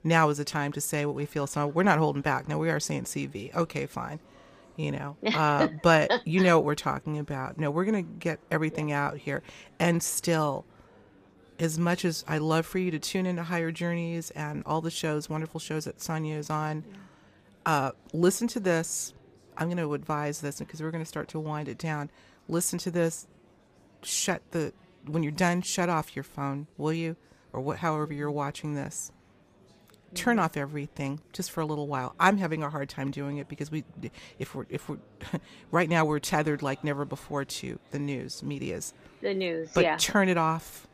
Now is the time to say what we feel. So we're not holding back. No, we are saying CV. Okay, fine. You know, uh, but you know what we're talking about. No, we're going to get everything yeah. out here. And still, as much as I love for you to tune into Higher Journeys and all the shows, wonderful shows that Sonia is on. Mm-hmm. Uh, listen to this. I'm going to advise this because we're going to start to wind it down. Listen to this. Shut the when you're done, shut off your phone, will you? Or what? However, you're watching this turn off everything just for a little while i'm having a hard time doing it because we if we're if we're right now we're tethered like never before to the news media's the news but yeah. turn it off